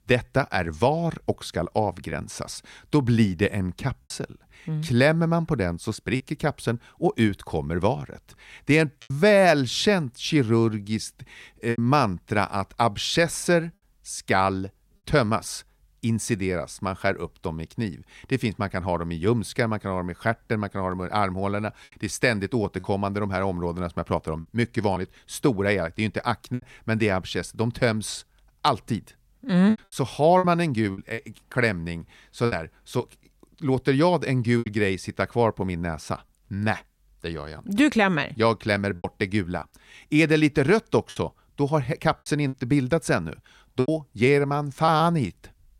detta är var och skall avgränsas. Då blir det en kapsel. Mm. Klämmer man på den så spricker kapseln och ut kommer varet. Det är ett välkänt kirurgiskt mantra att abscesser skall tömmas incideras, man skär upp dem med kniv. det finns, Man kan ha dem i ljumskar, man kan ha dem i skärten, man kan ha dem i armhålorna. Det är ständigt återkommande, de här områdena som jag pratar om, mycket vanligt. Stora är det är ju inte akne, men det är abscess, de töms alltid. Mm. Så har man en gul klämning där. så låter jag en gul grej sitta kvar på min näsa. nej, Nä, det gör jag inte. Du klämmer? Jag klämmer bort det gula. Är det lite rött också, då har kapseln inte bildats ännu. Då ger man fan hit.